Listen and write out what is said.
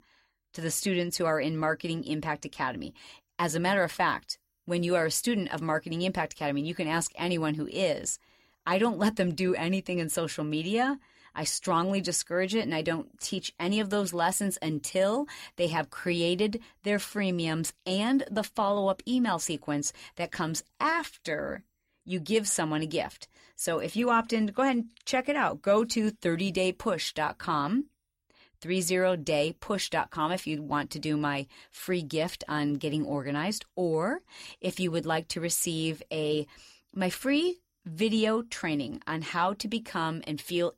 to the students who are in Marketing Impact Academy. As a matter of fact, when you are a student of Marketing Impact Academy, you can ask anyone who is. I don't let them do anything in social media. I strongly discourage it and I don't teach any of those lessons until they have created their freemiums and the follow up email sequence that comes after you give someone a gift. So if you opt in, go ahead and check it out. Go to 30daypush.com, 30daypush.com if you'd want to do my free gift on getting organized or if you would like to receive a my free video training on how to become and feel